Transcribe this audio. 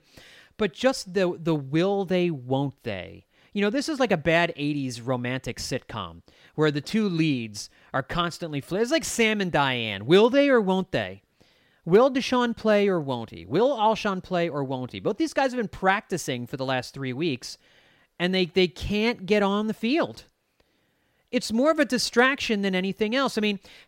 But just the, the will-they-won't-they. They. You know, this is like a bad 80s romantic sitcom where the two leads are constantly... Fl- it's like Sam and Diane. Will-they-or-won't-they? Will Deshaun play or won't he? Will Alshon play or won't he? Both these guys have been practicing for the last three weeks, and they, they can't get on the field. It's more of a distraction than anything else. I mean,